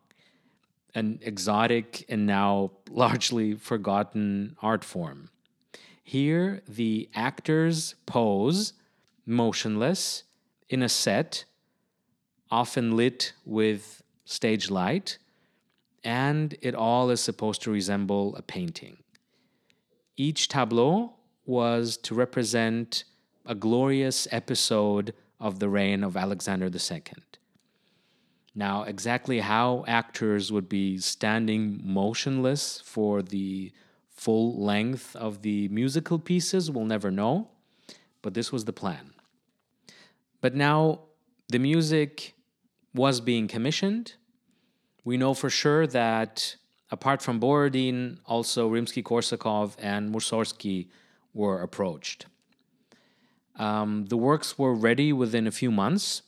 an exotic and now largely forgotten art form. Here the actors pose motionless in a set often lit with stage light, and it all is supposed to resemble a painting. Each tableau was to represent a glorious episode of the reign of Alexander II now exactly how actors would be standing motionless for the full length of the musical pieces we'll never know but this was the plan but now the music was being commissioned we know for sure that apart from Borodin also Rimsky-Korsakov and Mussorgsky were approached um, the works were ready within a few months.